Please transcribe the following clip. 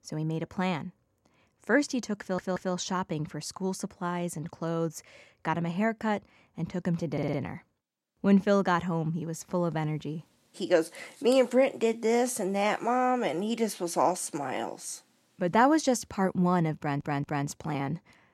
So he made a plan. First, he took Phil shopping for school supplies and clothes, got him a haircut, and took him to dinner. When Phil got home, he was full of energy. He goes, Me and Brent did this and that, Mom, and he just was all smiles. But that was just part one of Brent's plan.